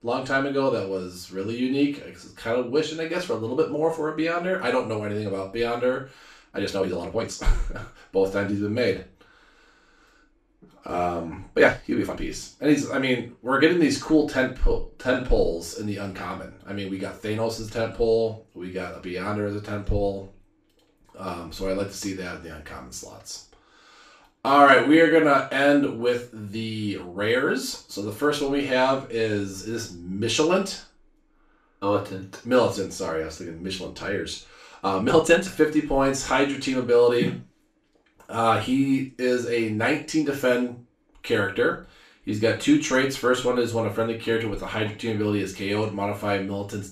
long time ago that was really unique. I kind of wishing, I guess, for a little bit more for a beyonder. I don't know anything about beyonder, I just know he's a lot of points. Both times he's been made. Um, but yeah, he'd be a fun piece, and he's—I mean—we're getting these cool tent po- tent poles in the uncommon. I mean, we got Thanos as a tent pole, we got a Beyonder as a tent pole. Um, so I like to see that in the uncommon slots. All right, we are gonna end with the rares. So the first one we have is, is this Michelin? Militant. Militant. Sorry, I was thinking Michelin tires. Uh, Militant, fifty points, Hydra team ability. Uh, he is a 19 defend character. He's got two traits. First one is when a friendly character with a Hydra team ability is KO'd, modify Militant's